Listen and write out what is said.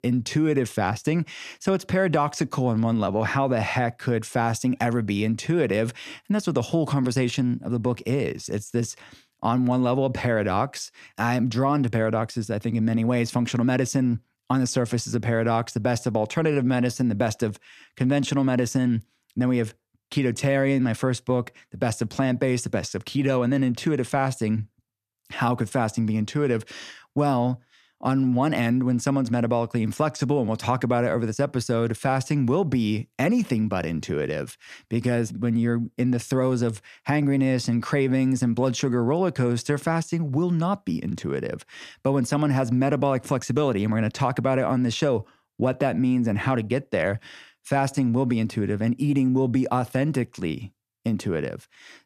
intuitive fasting. So it's paradoxical on one level. How the heck could fasting ever be intuitive? And that's what the whole conversation of the book is. It's this, on one level, paradox. I am drawn to paradoxes, I think, in many ways. Functional medicine on the surface is a paradox, the best of alternative medicine, the best of conventional medicine. And then we have Ketotarian, my first book, the best of plant based, the best of keto, and then intuitive fasting. How could fasting be intuitive? Well, on one end when someone's metabolically inflexible and we'll talk about it over this episode fasting will be anything but intuitive because when you're in the throes of hangriness and cravings and blood sugar roller coaster fasting will not be intuitive but when someone has metabolic flexibility and we're going to talk about it on the show what that means and how to get there fasting will be intuitive and eating will be authentically intuitive